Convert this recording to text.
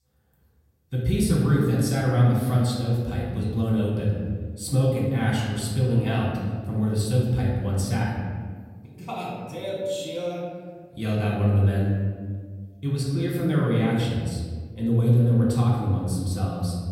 The piece of roof that sat around the front stovepipe was blown open. Smoke and ash were spilling out from where the stovepipe once sat. God damn it, Sheila, yelled out one of the men. It was clear from their reactions and the way the men were talking amongst themselves